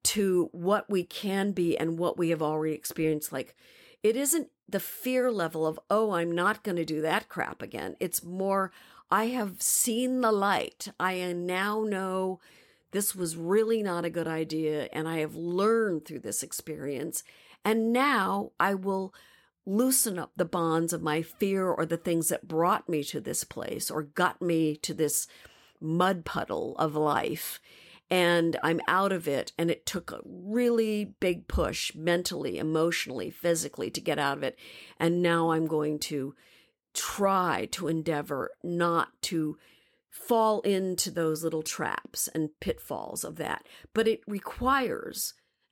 to what we can be and what we have already experienced. Like it isn't the fear level of, oh, I'm not going to do that crap again. It's more, I have seen the light. I now know this was really not a good idea and I have learned through this experience. And now I will. Loosen up the bonds of my fear or the things that brought me to this place or got me to this mud puddle of life. And I'm out of it. And it took a really big push mentally, emotionally, physically to get out of it. And now I'm going to try to endeavor not to fall into those little traps and pitfalls of that. But it requires